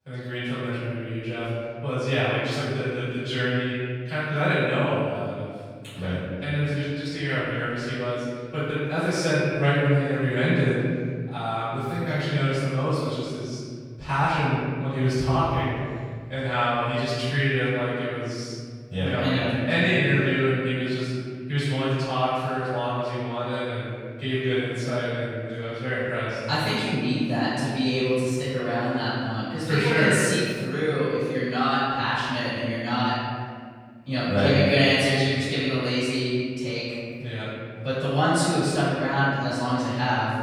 i think greenfield mentioned or maybe you jeff was yeah like just like the the, the journey kind of because i didn't know all that of right you know, and it was just inter- just to hear how nervous he was but but as i said right when the interview ended um, the thing i actually noticed the most was just his passion when he was talking and how he just treated it like it was Yeah. Any other any interview, and he was just he was willing to talk for as long as he wanted, and gave good insight, and I was very impressed. I think you need that to be able to stick around that long, because people can see through if you're not passionate and you're not, you know, giving good answers. You're just giving the lazy take. Yeah. But the ones who have stuck around as long as they have,